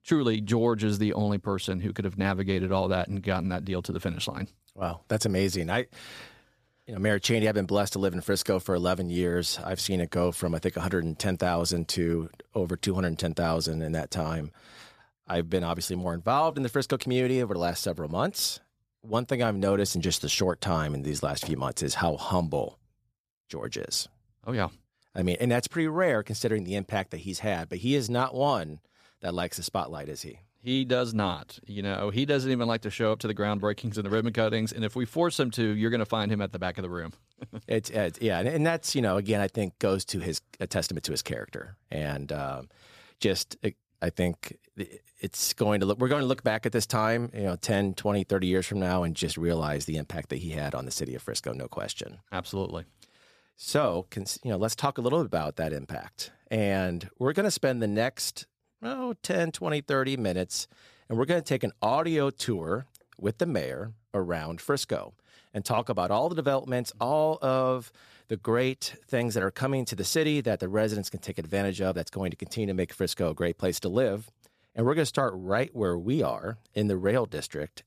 truly George is the only person who could have navigated all that and gotten that deal to the finish line. Wow. That's amazing. I, you know, Mary Cheney. I've been blessed to live in Frisco for eleven years. I've seen it go from I think one hundred and ten thousand to over two hundred ten thousand in that time. I've been obviously more involved in the Frisco community over the last several months. One thing I've noticed in just the short time in these last few months is how humble George is. Oh yeah, I mean, and that's pretty rare considering the impact that he's had. But he is not one that likes the spotlight, is he? he does not you know he doesn't even like to show up to the groundbreakings and the ribbon cuttings and if we force him to you're going to find him at the back of the room it's it, yeah and that's you know again i think goes to his a testament to his character and um, just i think it's going to look we're going to look back at this time you know 10 20 30 years from now and just realize the impact that he had on the city of frisco no question absolutely so you know let's talk a little bit about that impact and we're going to spend the next Oh, 10, 20, 30 minutes. And we're going to take an audio tour with the mayor around Frisco and talk about all the developments, all of the great things that are coming to the city that the residents can take advantage of that's going to continue to make Frisco a great place to live. And we're going to start right where we are in the rail district